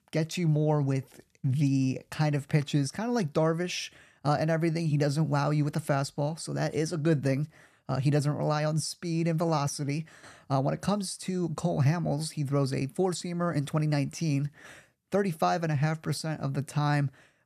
gets you more with the kind of pitches, kind of like Darvish uh, and everything. He doesn't wow you with the fastball, so that is a good thing. Uh, he doesn't rely on speed and velocity. Uh, when it comes to Cole Hamels, he throws a four-seamer in 2019, 35.5% of the time